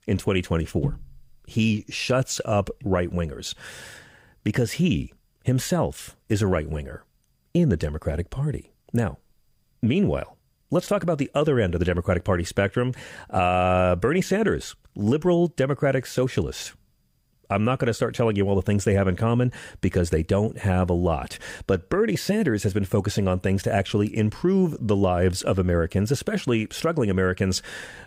in 2024. He shuts up right wingers because he himself is a right winger in the Democratic Party. Now, meanwhile, let's talk about the other end of the Democratic Party spectrum. Uh, Bernie Sanders, liberal democratic socialist. I'm not going to start telling you all the things they have in common because they don't have a lot. But Bernie Sanders has been focusing on things to actually improve the lives of Americans, especially struggling Americans.